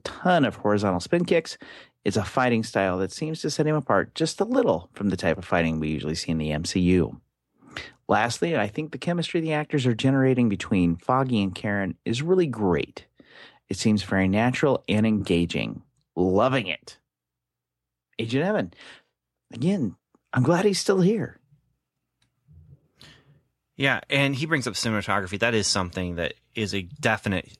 ton of horizontal spin kicks. It's a fighting style that seems to set him apart just a little from the type of fighting we usually see in the MCU. Lastly, I think the chemistry the actors are generating between Foggy and Karen is really great. It seems very natural and engaging. Loving it. Agent Evan, again, I'm glad he's still here. Yeah, and he brings up cinematography. That is something that is a definite